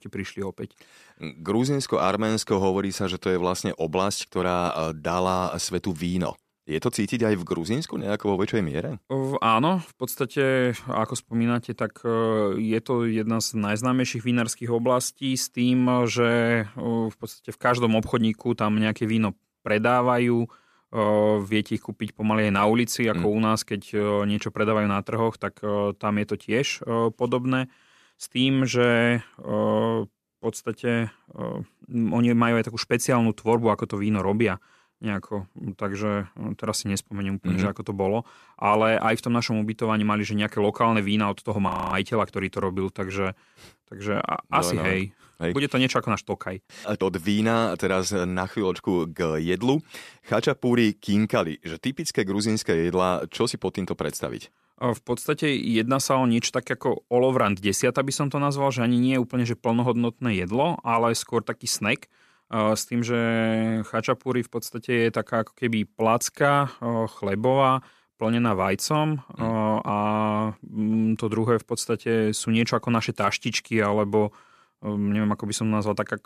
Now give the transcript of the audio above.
prišli opäť. Gruzínsko-Arménsko hovorí sa, že to je vlastne oblasť, ktorá dala svetu víno. Je to cítiť aj v Gruzínsku vo väčšej miere? Áno, v podstate, ako spomínate, tak je to jedna z najznámejších vínárskych oblastí s tým, že v podstate v každom obchodníku tam nejaké víno predávajú, viete ich kúpiť pomaly aj na ulici, ako mm. u nás, keď niečo predávajú na trhoch, tak tam je to tiež podobné. S tým, že v podstate oni majú aj takú špeciálnu tvorbu, ako to víno robia. Nejako. takže teraz si nespomeniem úplne, mm-hmm. že ako to bolo. Ale aj v tom našom ubytovaní mali, že nejaké lokálne vína od toho majiteľa, ktorý to robil, takže, takže a- asi no, no, hej. hej. Bude to niečo ako náš Tokaj. Od vína teraz na chvíľočku k jedlu. Chachapúri, kinkali, že typické gruzínske jedla. Čo si pod týmto predstaviť? V podstate jedna sa o nič tak ako olovrant 10, aby som to nazval, že ani nie je úplne, že plnohodnotné jedlo, ale skôr taký snack s tým, že chačapúry v podstate je taká ako keby placka chlebová, plnená vajcom mm. a to druhé v podstate sú niečo ako naše taštičky, alebo neviem, ako by som nazval, tak ako